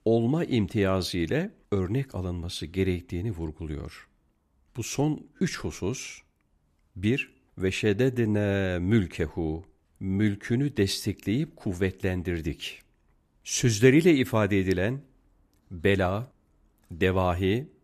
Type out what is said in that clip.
olma imtiyazı ile örnek alınması gerektiğini vurguluyor. Bu son üç husus, bir, veşededine mülkehu, mülkünü destekleyip kuvvetlendirdik. Sözleriyle ifade edilen bela, devahi